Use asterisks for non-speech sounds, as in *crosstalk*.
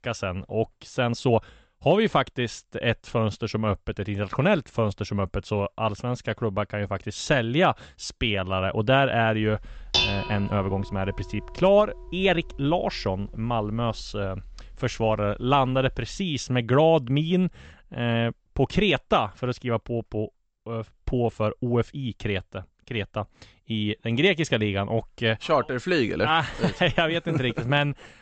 sedan Och sen så har vi faktiskt ett fönster som är öppet, ett internationellt fönster som är öppet, så allsvenska klubbar kan ju faktiskt sälja spelare och där är ju eh, en övergång som är i princip klar. Erik Larsson, Malmös eh, försvarare, landade precis med glad min, eh, på Kreta för att skriva på, på, på för OFI Kreta i den grekiska ligan och... Charterflyg och, eller? Äh, jag vet inte riktigt *laughs* men